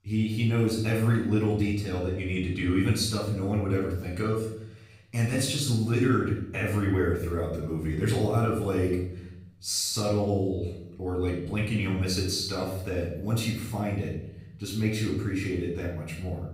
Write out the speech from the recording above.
He He knows every little detail that you need to do, even stuff no one would ever think of and that's just littered everywhere throughout the movie. There's a lot of like subtle or like blinking you'll miss it stuff that once you find it just makes you appreciate it that much more.